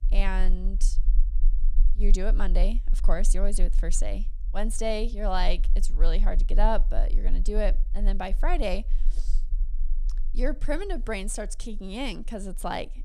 And you do it Monday, of course. You always do it the first day. Wednesday you're like it's really hard to get up but you're going to do it and then by Friday your primitive brain starts kicking in cuz it's like